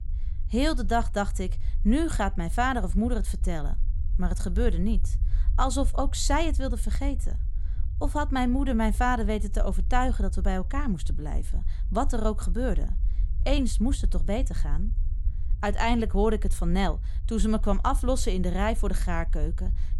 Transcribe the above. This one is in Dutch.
Heel de dag dacht ik. Nu gaat mijn vader of moeder het vertellen. Maar het gebeurde niet. Alsof ook zij het wilde vergeten. Of had mijn moeder mijn vader weten te overtuigen dat we bij elkaar moesten blijven? Wat er ook gebeurde? Eens moest het toch beter gaan. Uiteindelijk hoorde ik het van Nel toen ze me kwam aflossen in de rij voor de gaarkeuken,